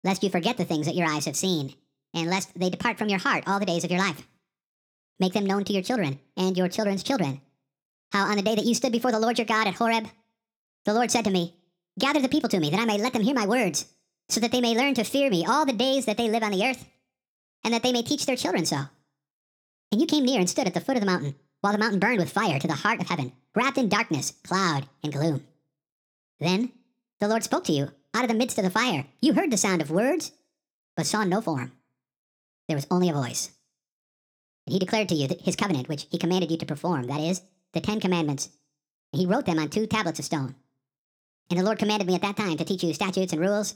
lest you forget the things that your eyes have seen, and lest they depart from your heart all the days of your life. Make them known to your children and your children's children. How on the day that you stood before the Lord your God at Horeb, the Lord said to me, Gather the people to me, that I may let them hear my words, so that they may learn to fear me all the days that they live on the earth, and that they may teach their children so. And you came near and stood at the foot of the mountain, while the mountain burned with fire to the heart of heaven, wrapped in darkness, cloud, and gloom. Then the Lord spoke to you out of the midst of the fire. You heard the sound of words, but saw no form. There was only a voice. And he declared to you that his covenant, which he commanded you to perform that is, the Ten Commandments. And he wrote them on two tablets of stone. And the Lord commanded me at that time to teach you statutes and rules